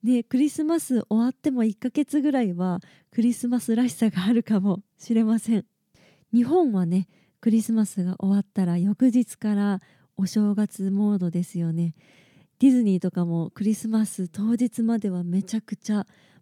ね、クリスマス終わっても1ヶ月ぐらいはクリスマスらしさがあるかもしれません。日本はねクリスマスマが終わったらら翌日からお正月モードですよねディズニーとかもクリスマス当日まではめちゃくちゃ